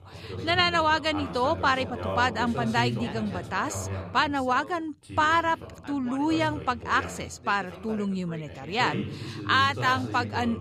Nananawagan nito para ipatupad ang pandaigdigang batas, panawagan para tuluyang pag-access para tulong humanitarian at ang